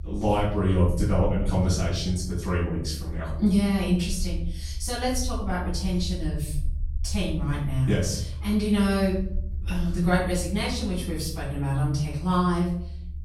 library of development conversations for three weeks from now. Yeah, interesting. So let's talk about retention of team right now. Yes. And you know well, the great resignation which we've spoken about on Tech Live,